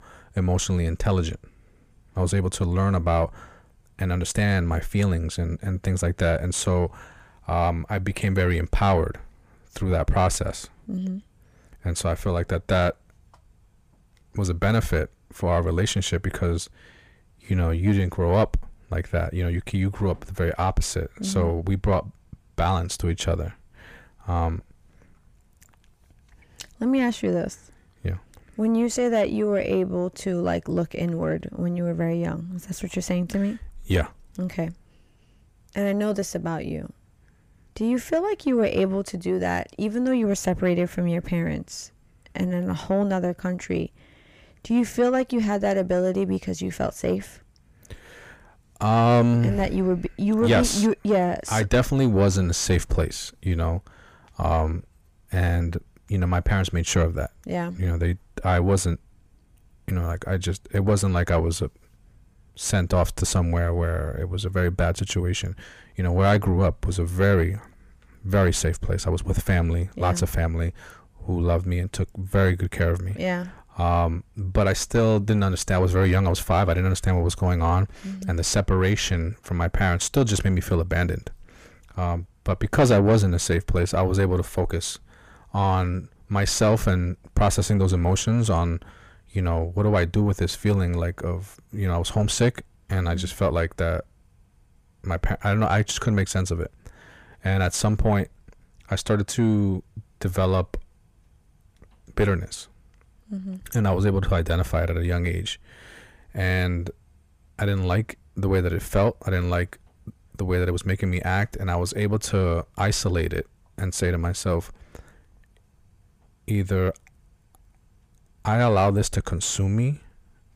emotionally intelligent i was able to learn about and understand my feelings and, and things like that and so um, i became very empowered through that process mm-hmm. and so i feel like that that was a benefit for our relationship because you know you didn't grow up like that you know you, you grew up the very opposite mm-hmm. so we brought balance to each other um let me ask you this yeah when you say that you were able to like look inward when you were very young is that what you're saying to me yeah okay and i know this about you do you feel like you were able to do that even though you were separated from your parents and in a whole nother country do you feel like you had that ability because you felt safe? Um and that you were be, you were yes. Be, you yes. I definitely was in a safe place, you know. Um, and you know, my parents made sure of that. Yeah. You know, they I wasn't you know, like I just it wasn't like I was sent off to somewhere where it was a very bad situation. You know, where I grew up was a very very safe place. I was with family, yeah. lots of family who loved me and took very good care of me. Yeah. Um, but I still didn't understand. I was very young. I was five. I didn't understand what was going on. Mm-hmm. And the separation from my parents still just made me feel abandoned. Um, but because I was in a safe place, I was able to focus on myself and processing those emotions on, you know, what do I do with this feeling like of, you know, I was homesick and I just felt like that my parents, I don't know, I just couldn't make sense of it. And at some point, I started to develop bitterness. Mm-hmm. and i was able to identify it at a young age and i didn't like the way that it felt i didn't like the way that it was making me act and i was able to isolate it and say to myself either i allow this to consume me